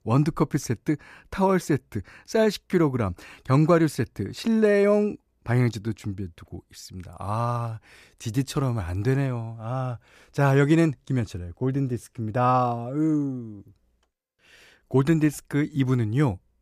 원두커피 세트, 타월 세트, 쌀 10kg, 견과류 세트, 실내용 방향지도 준비해두고 있습니다. 아, 디지처럼안 되네요. 아, 자, 여기는 김현철의 골든 디스크입니다. 으. 골든 디스크 2부는요,